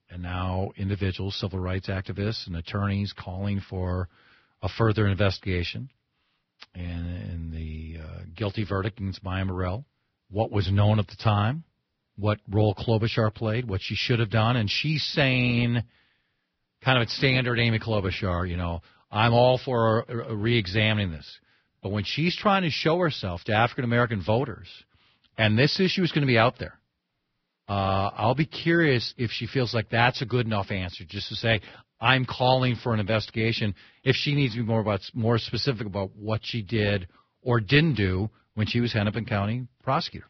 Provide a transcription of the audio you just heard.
And now, individuals, civil rights activists, and attorneys calling for a further investigation and in, in the uh, guilty verdict against Maya Morrell, what was known at the time. What role Klobuchar played, what she should have done, and she's saying, kind of at standard Amy Klobuchar, you know, I'm all for re-examining this, but when she's trying to show herself to African-American voters, and this issue is going to be out there, uh, I'll be curious if she feels like that's a good enough answer, just to say, I'm calling for an investigation if she needs to be more about, more specific about what she did or didn't do when she was Hennepin County prosecutor.